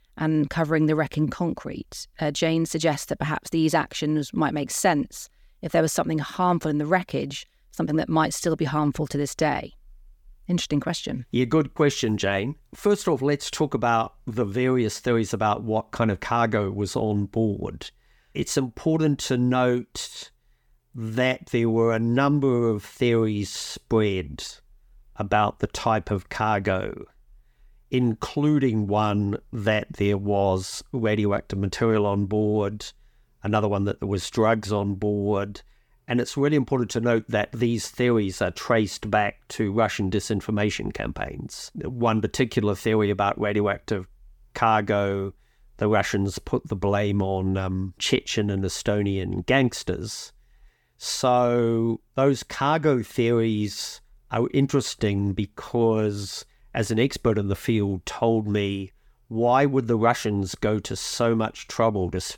And covering the wreck in concrete. Uh, Jane suggests that perhaps these actions might make sense if there was something harmful in the wreckage, something that might still be harmful to this day. Interesting question. Yeah, good question, Jane. First off, let's talk about the various theories about what kind of cargo was on board. It's important to note that there were a number of theories spread about the type of cargo. Including one that there was radioactive material on board, another one that there was drugs on board. And it's really important to note that these theories are traced back to Russian disinformation campaigns. One particular theory about radioactive cargo, the Russians put the blame on um, Chechen and Estonian gangsters. So those cargo theories are interesting because. As an expert in the field, told me why would the Russians go to so much trouble to